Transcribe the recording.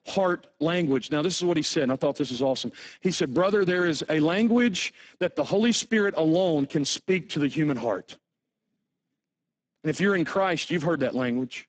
heart language now this is what he said and i thought this is awesome he said brother there is a language that the holy spirit alone can speak to the human heart and if you're in christ you've heard that language